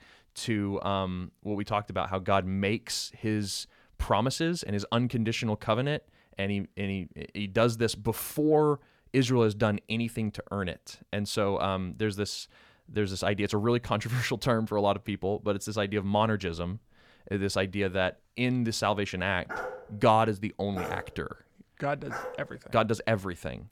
to um, what we talked about how God makes his promises and his unconditional covenant, and he, and he, he does this before Israel has done anything to earn it. And so um, there's, this, there's this idea, it's a really controversial term for a lot of people, but it's this idea of monergism, this idea that in the Salvation Act, god is the only actor god does everything god does everything